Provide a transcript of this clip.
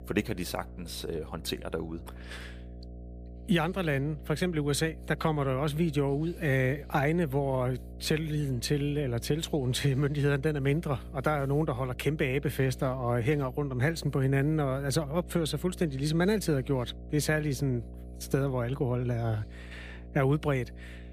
for det kan de sagtens øh, håndtere derude. I andre lande, for eksempel i USA, der kommer der jo også videoer ud af egne, hvor tilliden til, eller tiltroen til myndighederne, den er mindre. Og der er jo nogen, der holder kæmpe abefester og hænger rundt om halsen på hinanden, og altså opfører sig fuldstændig ligesom man altid har gjort. Det er særligt sådan steder, hvor alkohol er, er udbredt.